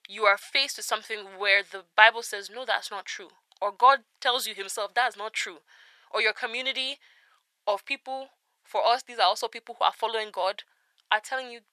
you are faced with something where the Bible says, No, that's not true. Or God tells you Himself, That's not true. Or your community of people, for us, these are also people who are following God, are telling you,